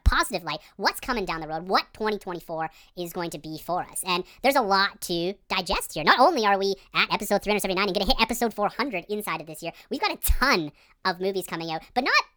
positive light what's coming down the road, what 2024 is. Is going to be for us. And there's a lot to digest here. Not only are we at episode 379 and going to hit episode 400 inside of this year, we've got a ton of movies coming out, but not